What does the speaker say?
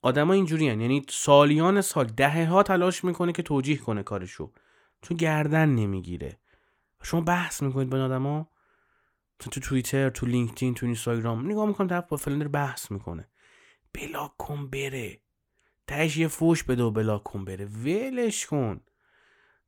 آدما اینجوریان یعنی سالیان سال دهه ها تلاش میکنه که توجیه کنه کارشو تو گردن نمیگیره شما بحث میکنید به آدما تو تویتر, تو توییتر تو لینکدین تو اینستاگرام نگاه میکنم طرف با فلان بحث میکنه بلاک کن بره تاش یه فوش بده و بلاک کن بره ولش کن